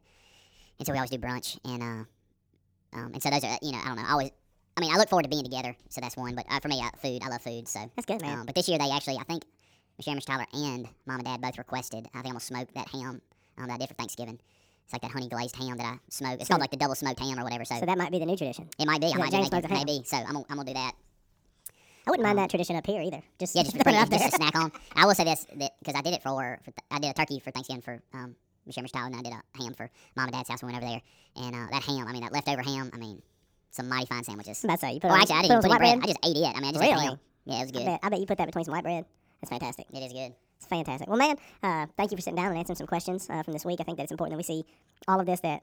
and so we always do brunch, and uh, um, and so those are, you know, I don't know, I always, I mean, I look forward to being together, so that's one, but uh, for me, I, food, I love food, so that's good, man. Um, but this year they actually, I think, Mr. Amish Tyler and mom and dad both requested i think i'm gonna smoke that ham um that i did for thanksgiving it's like that honey glazed ham that i smoke. it's so, called like the double smoked ham or whatever so so that might be the new tradition it might be Is i might be making it maybe so I'm gonna, I'm gonna do that i wouldn't mind um, that tradition up here either just yeah just bring it up just to snack on i will say this that because i did it for for th- i did a turkey for thanksgiving for um michelle Tyler, and then I did a ham for mom and dad's house. when We went over there, and uh, that ham—I mean, that leftover ham—I mean, some mighty fine sandwiches. I was about to say you put, or it on, actually, I didn't put, even it on put it in bread. Bread. bread. I just ate it. I mean, I just really? ate it yeah, it was good. I bet, I bet you put that between some white bread. That's fantastic. It is good. It's fantastic. Well, man, uh, thank you for sitting down and answering some questions uh, from this week. I think that it's important that we see all of this. that,